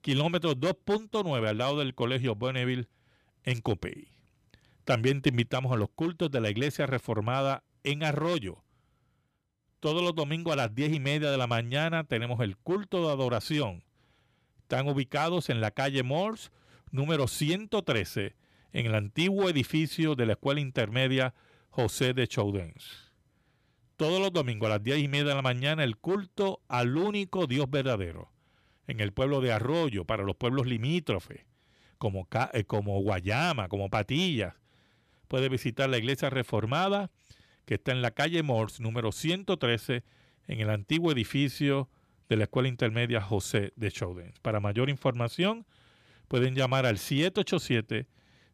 kilómetro 2.9, al lado del Colegio Bonneville en Coupey. También te invitamos a los cultos de la Iglesia Reformada en Arroyo. Todos los domingos a las 10 y media de la mañana tenemos el culto de adoración. Están ubicados en la calle Morse número 113, en el antiguo edificio de la Escuela Intermedia José de Chaudens. Todos los domingos a las diez y media de la mañana el culto al único Dios verdadero. En el pueblo de Arroyo, para los pueblos limítrofes, como, eh, como Guayama, como Patillas, puede visitar la Iglesia Reformada que está en la calle Morse número 113 en el antiguo edificio de la escuela intermedia José de Chauden. Para mayor información pueden llamar al 787